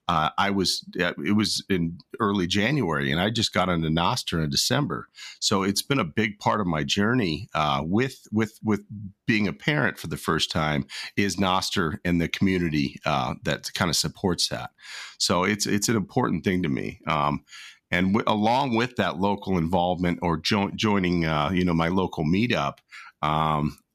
uh, I was it was in early January and I just got into Nostr in December so it's been a big part of my journey uh, with, with, with being a parent for the first time is Noster and the community uh, that kind of supports that So it's it's an important thing to me um, and w- along with that local involvement or jo- joining uh, you know my local meetup um,